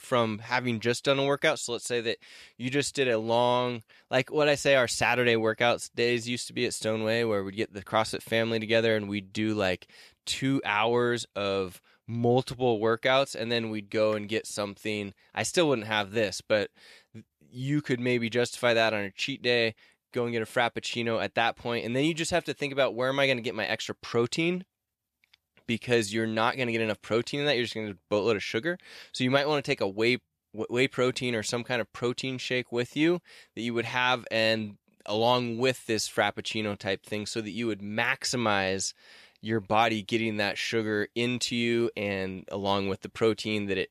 from having just done a workout. So let's say that you just did a long, like what I say, our Saturday workouts days used to be at Stoneway where we'd get the CrossFit family together and we'd do like two hours of. Multiple workouts, and then we'd go and get something. I still wouldn't have this, but you could maybe justify that on a cheat day, go and get a frappuccino at that point. And then you just have to think about where am I going to get my extra protein, because you're not going to get enough protein in that. You're just going to a boatload of sugar. So you might want to take a whey whey protein or some kind of protein shake with you that you would have, and along with this frappuccino type thing, so that you would maximize. Your body getting that sugar into you and along with the protein that